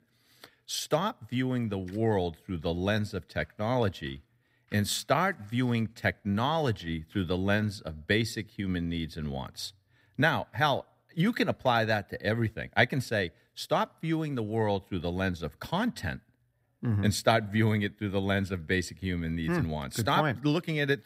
stop viewing the world through the lens of technology and start viewing technology through the lens of basic human needs and wants now hal you can apply that to everything i can say stop viewing the world through the lens of content Mm-hmm. And start viewing it through the lens of basic human needs mm-hmm. and wants. Good Stop point. looking at it